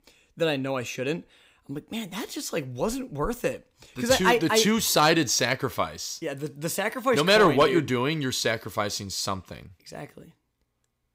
that I know I shouldn't, I'm like man, that just like wasn't worth it. The, two, I, I, the I, two-sided sacrifice. Yeah, the, the sacrifice. No matter coin, what you're doing, you're sacrificing something. Exactly.